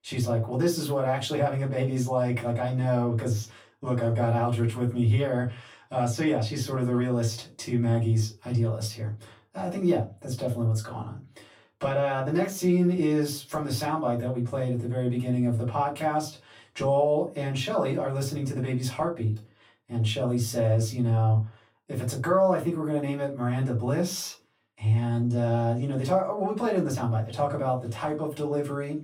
she's like well this is what actually having a baby's like like i know because look i've got aldrich with me here uh, so yeah she's sort of the realist to maggie's idealist here i think yeah that's definitely what's going on but uh, the next scene is from the soundbite that we played at the very beginning of the podcast joel and shelly are listening to the baby's heartbeat and shelly says you know if it's a girl, I think we're going to name it Miranda Bliss. And uh, you know, they talk. Well, we played it in the soundbite. They talk about the type of delivery.